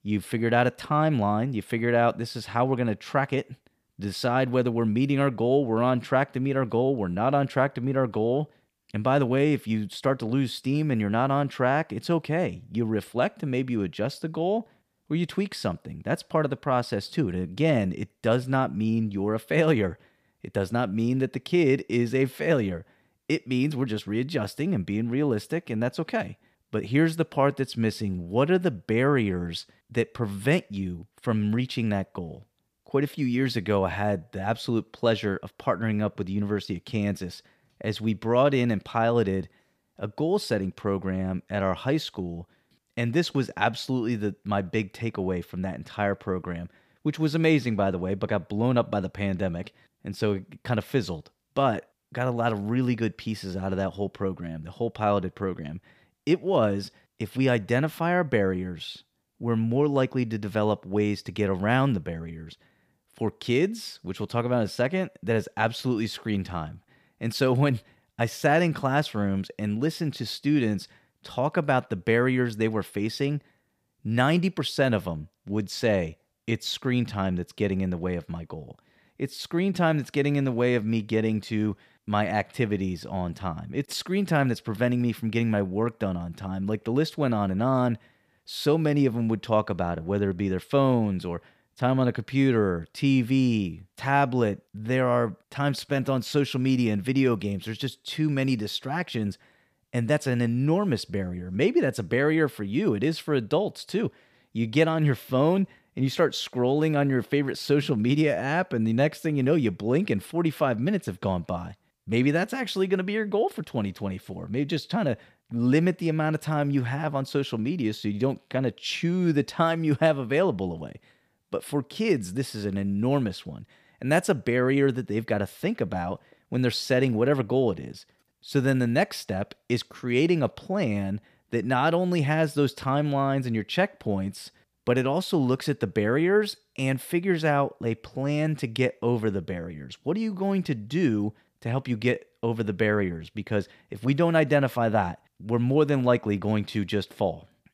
you figured out a timeline, you figured out this is how we're going to track it, decide whether we're meeting our goal, we're on track to meet our goal, we're not on track to meet our goal. And by the way, if you start to lose steam and you're not on track, it's okay. You reflect and maybe you adjust the goal. Where you tweak something. That's part of the process too. And again, it does not mean you're a failure. It does not mean that the kid is a failure. It means we're just readjusting and being realistic, and that's okay. But here's the part that's missing what are the barriers that prevent you from reaching that goal? Quite a few years ago, I had the absolute pleasure of partnering up with the University of Kansas as we brought in and piloted a goal setting program at our high school. And this was absolutely the, my big takeaway from that entire program, which was amazing, by the way, but got blown up by the pandemic. And so it kind of fizzled, but got a lot of really good pieces out of that whole program, the whole piloted program. It was if we identify our barriers, we're more likely to develop ways to get around the barriers for kids, which we'll talk about in a second. That is absolutely screen time. And so when I sat in classrooms and listened to students, Talk about the barriers they were facing. 90% of them would say, It's screen time that's getting in the way of my goal. It's screen time that's getting in the way of me getting to my activities on time. It's screen time that's preventing me from getting my work done on time. Like the list went on and on. So many of them would talk about it, whether it be their phones or time on a computer, TV, tablet. There are time spent on social media and video games. There's just too many distractions. And that's an enormous barrier. Maybe that's a barrier for you. It is for adults too. You get on your phone and you start scrolling on your favorite social media app, and the next thing you know, you blink and 45 minutes have gone by. Maybe that's actually gonna be your goal for 2024. Maybe just trying to limit the amount of time you have on social media so you don't kind of chew the time you have available away. But for kids, this is an enormous one. And that's a barrier that they've gotta think about when they're setting whatever goal it is. So, then the next step is creating a plan that not only has those timelines and your checkpoints, but it also looks at the barriers and figures out a plan to get over the barriers. What are you going to do to help you get over the barriers? Because if we don't identify that, we're more than likely going to just fall